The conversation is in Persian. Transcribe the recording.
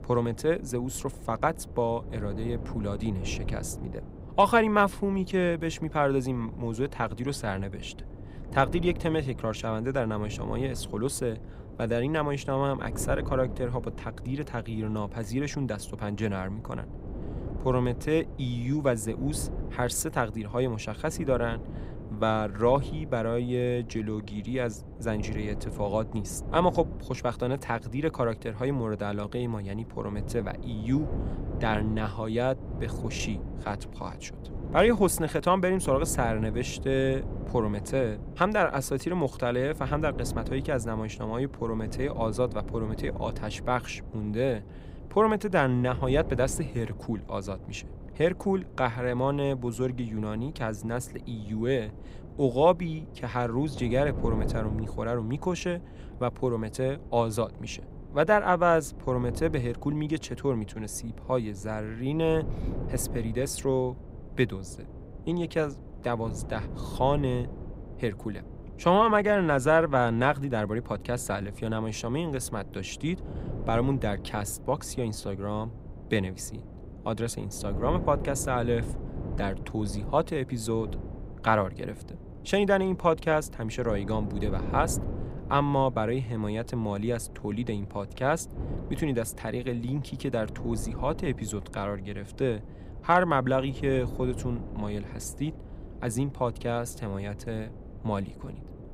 پرومته زئوس رو فقط با اراده پولادین شکست میده. آخرین مفهومی که بهش میپردازیم موضوع تقدیر و سرنوشت. تقدیر یک تم تکرار شونده در نمایشنامه‌های اسخولوس و در این نمایشنامه هم اکثر کاراکترها با تقدیر تغییر ناپذیرشون دست و پنجه نرم می‌کنن. پرومته، ایو و زئوس هر سه تقدیرهای مشخصی دارن و راهی برای جلوگیری از زنجیره اتفاقات نیست اما خب خوشبختانه تقدیر کاراکترهای مورد علاقه ما یعنی پرومته و ایو در نهایت به خوشی ختم خواهد شد برای حسن ختام بریم سراغ سرنوشت پرومته هم در اساطیر مختلف و هم در قسمت هایی که از نمایشنامه های پرومته آزاد و پرومته آتش بخش مونده پرومته در نهایت به دست هرکول آزاد میشه هرکول قهرمان بزرگ یونانی که از نسل ایوه اقابی که هر روز جگر پرومته رو میخوره رو میکشه و پرومتر آزاد میشه و در عوض پرومته به هرکول میگه چطور میتونه سیبهای زرین هسپریدس رو بدوزه این یکی از دوازده خان هرکوله شما هم اگر نظر و نقدی درباره پادکست سالف یا نمایشنامه این قسمت داشتید برامون در کست باکس یا اینستاگرام بنویسید آدرس اینستاگرام پادکست الف در توضیحات اپیزود قرار گرفته. شنیدن این پادکست همیشه رایگان بوده و هست، اما برای حمایت مالی از تولید این پادکست میتونید از طریق لینکی که در توضیحات اپیزود قرار گرفته، هر مبلغی که خودتون مایل هستید از این پادکست حمایت مالی کنید.